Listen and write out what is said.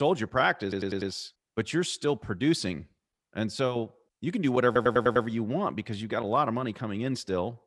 your practice, but you're still producing. And so you can do whatever you want because you've got a lot of money coming in still.